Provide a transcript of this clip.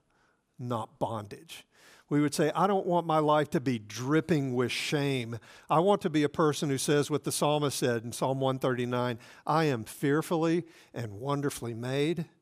not bondage. We would say, I don't want my life to be dripping with shame. I want to be a person who says what the psalmist said in Psalm 139 I am fearfully and wonderfully made,